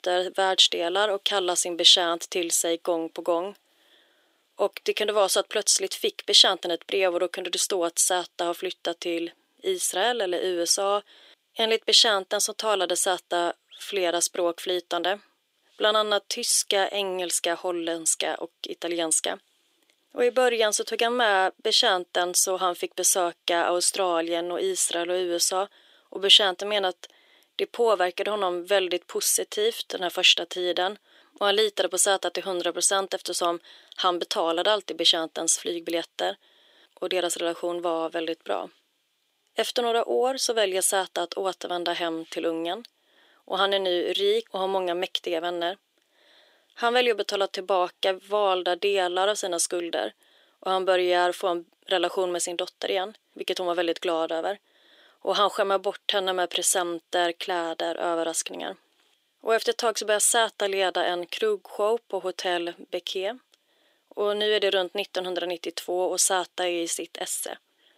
världsdelar och kallar sin betjänt till sig gång på gång och det kunde vara så att Plötsligt fick betjänten ett brev och då kunde det stå att Z har flyttat till Israel eller USA. Enligt betjänten talade Z flera språk flytande. Bland annat tyska, engelska, holländska och italienska. Och I början så tog han med betjänten så han fick besöka Australien, och Israel och USA. och Betjänten menade att det påverkade honom väldigt positivt den här första tiden. Och han litade på Zäta till 100 eftersom han betalade alltid bekantens flygbiljetter och deras relation var väldigt bra. Efter några år så väljer Säta att återvända hem till ungen och Han är nu rik och har många mäktiga vänner. Han väljer att betala tillbaka valda delar av sina skulder och han börjar få en relation med sin dotter igen, vilket hon var väldigt glad över. Och han skämmer bort henne med presenter, kläder, överraskningar. Och efter ett tag så börjar Z leda en krogshow på Hotell Och Nu är det runt 1992 och Z är i sitt esse.